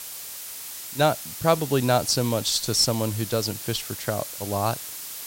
Not probably not so much to someone who doesn't fish for trout a lot,